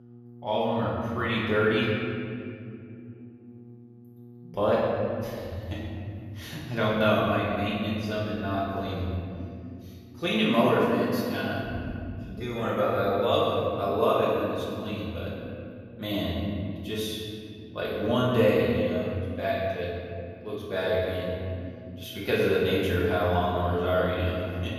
All of them are pretty dirty. But I don't know. I might maintenance them and not clean them. Cleaning mowers, man, it's kind of should do one about that. I love them. I love it when it's clean, but man, it's just like one day, you know, it's back to looks bad again, just because of the nature of how lawnmowers are, you know.